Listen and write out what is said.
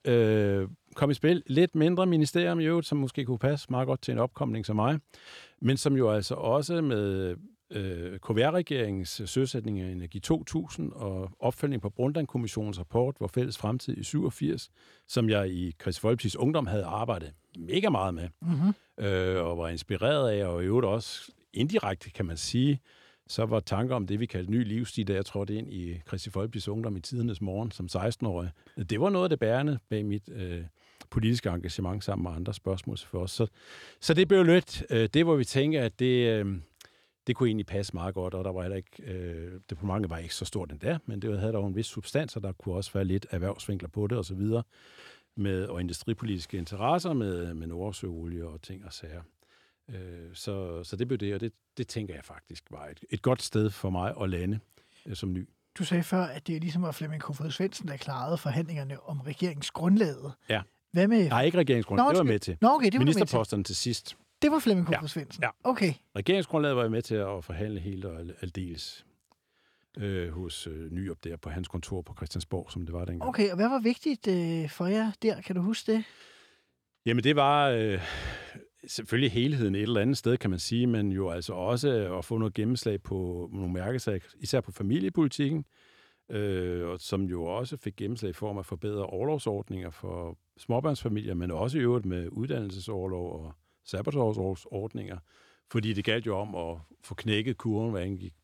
kom i spil. Lidt mindre ministerium i øvrigt, som måske kunne passe meget godt til en opkomning som mig, men som jo altså også med kvr regeringens søsætning af energi 2000 og opfølging på Brundtland-kommissionens rapport, hvor fælles fremtid i 87, som jeg i Chris Volpys ungdom havde arbejdet mega meget med, mm-hmm. øh, og var inspireret af, og i øvrigt også indirekte kan man sige, så var tanker om det, vi kaldte ny livsstil, da jeg trådte ind i Chris Volpys ungdom i tidernes Morgen som 16-årig. Det var noget af det bærende bag mit øh, politiske engagement sammen med andre spørgsmål for os. Så, så det blev lidt det, hvor vi tænker, at det. Øh, det kunne egentlig passe meget godt, og der var ikke, øh, det på mange var ikke så stort end der, men det havde der jo en vis substans, og der kunne også være lidt erhvervsvinkler på det osv., med, og industripolitiske interesser med, med Nord-Sø-olie og ting og sager. Øh, så, så det blev det, og det, det, det tænker jeg faktisk var et, et, godt sted for mig at lande øh, som ny. Du sagde før, at det er ligesom var Flemming Kofod Svendsen, der klarede forhandlingerne om regeringsgrundlaget. Ja. Hvad med? Er ikke regeringsgrundlaget, Nå, skal... det var med til. Nå, okay, det var med til. til sidst. Det var Flemming på ja, forsvindelsen? Ja. Okay. Regeringsgrundlaget var jeg med til at forhandle helt og aldeles øh, hos øh, Nyop der på hans kontor på Christiansborg, som det var dengang. Okay, og hvad var vigtigt øh, for jer der? Kan du huske det? Jamen, det var øh, selvfølgelig helheden et eller andet sted, kan man sige, men jo altså også at få noget gennemslag på nogle mærkesag, især på familiepolitikken, øh, som jo også fik gennemslag i form af forbedre overlovsordninger for småbørnsfamilier, men også i øvrigt med uddannelsesoverlov og sabbatårsordninger, fordi det galt jo om at få knækket kurven, hvad indgik